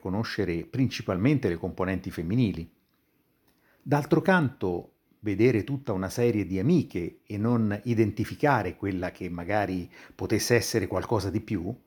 conoscere principalmente le componenti femminili. D'altro canto, vedere tutta una serie di amiche e non identificare quella che magari potesse essere qualcosa di più,